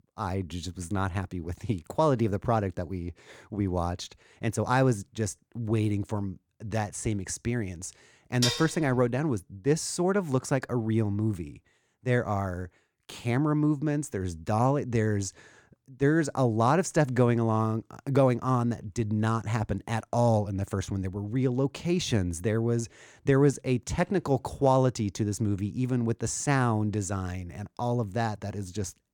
I just was not happy with the quality of the product that we we watched. And so I was just waiting for that same experience. And the first thing I wrote down was this sort of looks like a real movie. There are camera movements, there's dolly, there's there's a lot of stuff going along, going on that did not happen at all in the first one. There were real locations. There was, there was a technical quality to this movie, even with the sound design and all of that, that is just